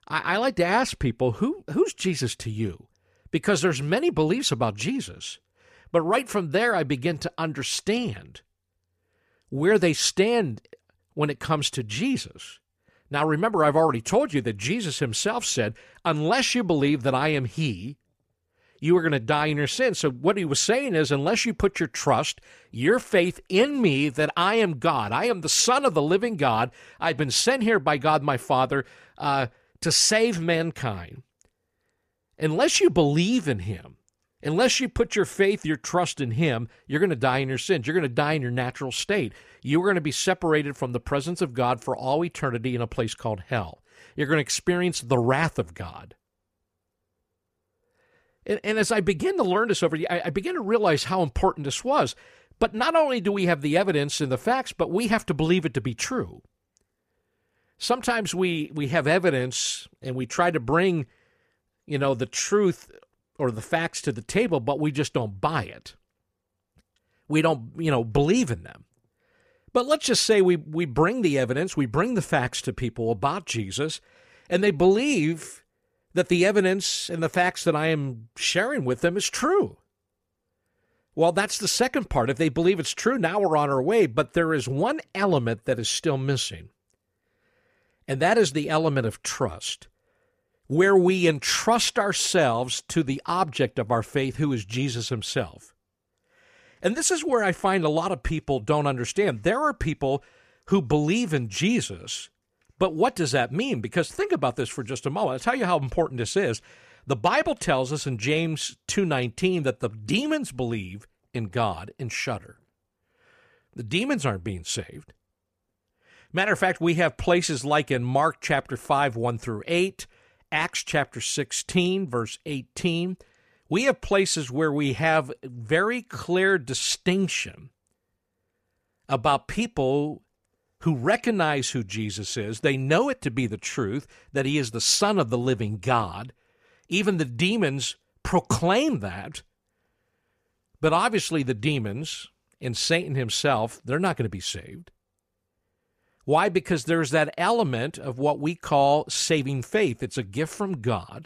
I like to ask people, who who's Jesus to you? Because there's many beliefs about Jesus but right from there i begin to understand where they stand when it comes to jesus now remember i've already told you that jesus himself said unless you believe that i am he you are going to die in your sin so what he was saying is unless you put your trust your faith in me that i am god i am the son of the living god i've been sent here by god my father uh, to save mankind unless you believe in him Unless you put your faith, your trust in him, you're going to die in your sins. You're going to die in your natural state. You're going to be separated from the presence of God for all eternity in a place called hell. You're going to experience the wrath of God. And, and as I begin to learn this over, I begin to realize how important this was. But not only do we have the evidence and the facts, but we have to believe it to be true. Sometimes we we have evidence and we try to bring, you know, the truth or the facts to the table but we just don't buy it. We don't, you know, believe in them. But let's just say we we bring the evidence, we bring the facts to people about Jesus and they believe that the evidence and the facts that I am sharing with them is true. Well, that's the second part. If they believe it's true, now we're on our way, but there is one element that is still missing. And that is the element of trust where we entrust ourselves to the object of our faith who is jesus himself and this is where i find a lot of people don't understand there are people who believe in jesus but what does that mean because think about this for just a moment i'll tell you how important this is the bible tells us in james 2.19 that the demons believe in god and shudder the demons aren't being saved matter of fact we have places like in mark chapter 5 1 through 8 Acts chapter 16, verse 18. We have places where we have very clear distinction about people who recognize who Jesus is. They know it to be the truth that he is the Son of the living God. Even the demons proclaim that. But obviously, the demons and Satan himself, they're not going to be saved. Why? Because there's that element of what we call saving faith. It's a gift from God